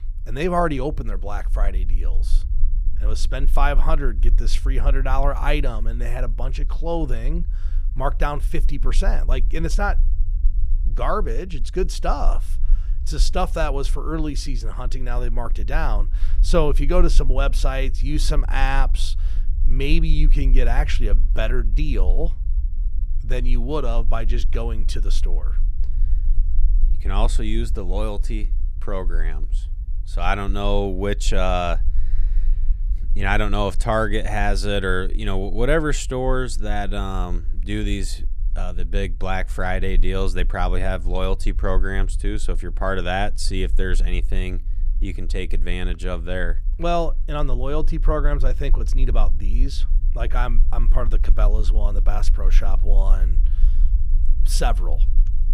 And they've already opened their Black Friday deals. And it was spend 500 get this $300 item. And they had a bunch of clothing marked down 50%. Like, And it's not garbage, it's good stuff. It's the stuff that was for early season hunting. Now they've marked it down. So if you go to some websites, use some apps, maybe you can get actually a better deal than you would have by just going to the store. You can also use the loyalty programs. So I don't know which uh you know I don't know if Target has it or you know whatever stores that um, do these uh, the big Black Friday deals they probably have loyalty programs too. So if you're part of that, see if there's anything you can take advantage of there. Well, and on the loyalty programs, I think what's neat about these, like I'm I'm part of the Cabela's one, the Bass Pro Shop one, several